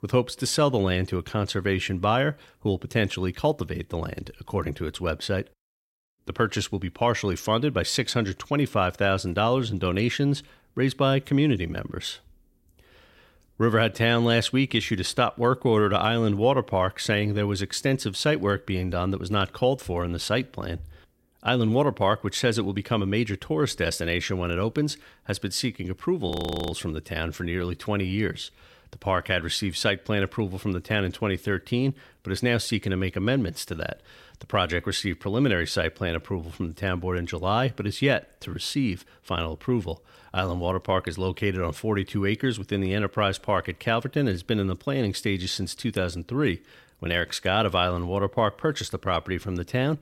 with hopes to sell the land to a conservation buyer who will potentially cultivate the land. According to its website, the purchase will be partially funded by $625,000 in donations raised by community members riverhead town last week issued a stop work order to island water park saying there was extensive site work being done that was not called for in the site plan island water park which says it will become a major tourist destination when it opens has been seeking approvals from the town for nearly twenty years the park had received site plan approval from the town in 2013, but is now seeking to make amendments to that. The project received preliminary site plan approval from the town board in July, but is yet to receive final approval. Island Water Park is located on 42 acres within the Enterprise Park at Calverton and has been in the planning stages since 2003, when Eric Scott of Island Water Park purchased the property from the town